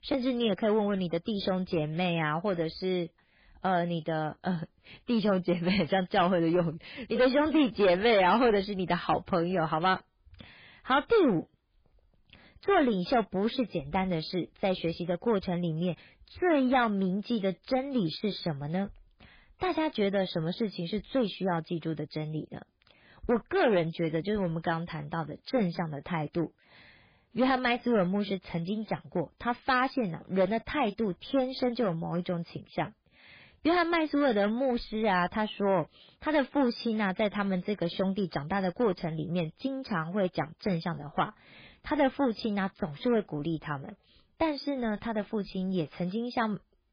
甚至你也可以问问你的弟兄姐妹啊，或者是呃你的呃弟兄姐妹，像教会的用语，你的兄弟姐妹啊，或者是你的好朋友，好吗？好，第五，做领袖不是简单的事，在学习的过程里面，最要铭记的真理是什么呢？大家觉得什么事情是最需要记住的真理呢？我个人觉得，就是我们刚刚谈到的正向的态度。约翰麦苏尔牧师曾经讲过，他发现呢，人的态度天生就有某一种倾向。约翰麦苏尔的牧师啊，他说他的父亲呢、啊，在他们这个兄弟长大的过程里面，经常会讲正向的话。他的父亲呢、啊，总是会鼓励他们。但是呢，他的父亲也曾经向